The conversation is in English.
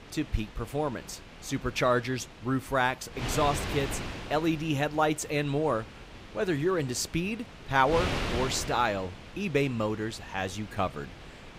to peak performance. Superchargers, roof racks, exhaust kits, LED headlights, and more. Whether you're into speed, power, or style, eBay Motors has you covered.